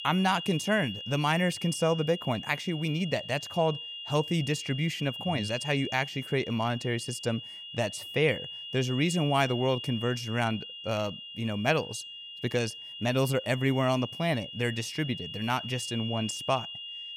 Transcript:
i'm not concerned. the miners can sell the bitcoin. actually, we need that. that's called healthy distribution of coins. Mm-hmm. that's how you actually create a monetary system that's fair. there's a reason why the world converged around, uh, you know, metals. it's because metals are everywhere on the planet. they're distributed. they're not just in one spot.